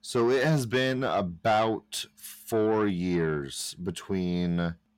So it has been about four years between